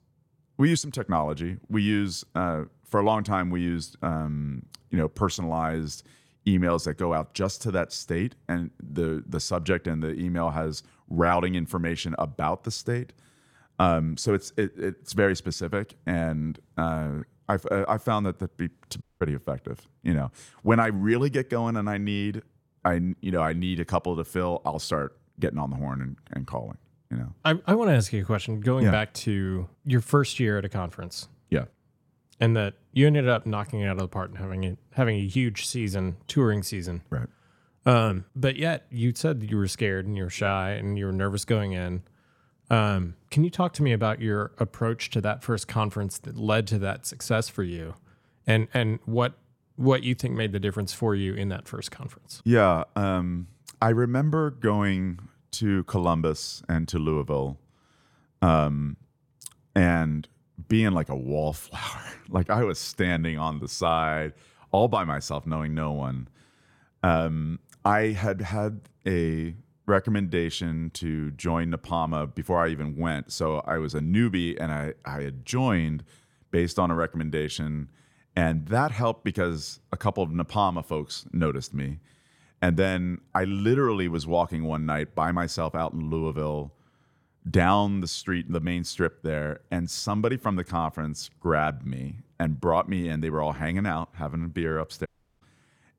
we use some technology. We use uh, for a long time. We used um, you know personalized emails that go out just to that state and the, the subject and the email has routing information about the state um, so it's it, it's very specific and uh, I've, I found that that be, to pretty effective you know when I really get going and I need I you know I need a couple to fill I'll start getting on the horn and, and calling you know I, I want to ask you a question going yeah. back to your first year at a conference, and that you ended up knocking it out of the park and having a, having a huge season, touring season. Right. Um, but yet you said that you were scared and you were shy and you were nervous going in. Um, can you talk to me about your approach to that first conference that led to that success for you, and and what what you think made the difference for you in that first conference? Yeah, um, I remember going to Columbus and to Louisville, um, and being like a wallflower, like I was standing on the side, all by myself, knowing no one. Um, I had had a recommendation to join NAPAMA before I even went. So I was a newbie, and I, I had joined based on a recommendation. And that helped because a couple of NAPAMA folks noticed me. And then I literally was walking one night by myself out in Louisville, down the street the main strip there and somebody from the conference grabbed me and brought me in they were all hanging out having a beer upstairs